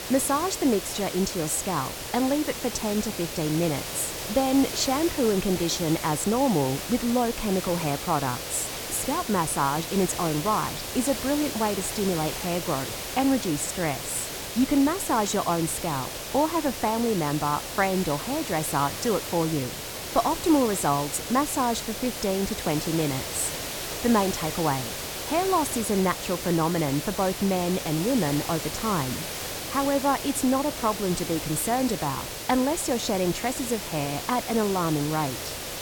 Massage the mixture into your scalp and leave it for 10 to 15 minutes. Then shampoo and condition as normal with low chemical hair products. Scalp massage, in its own right, is a brilliant way to stimulate hair growth and reduce stress. You can massage your own scalp or have a family member, friend, or hairdresser do it for you. For optimal results, massage for 15 to 20 minutes. The main takeaway hair loss is a natural phenomenon for both men and women over time. However, it's not a problem to be concerned about unless you're shedding tresses of hair at an alarming rate.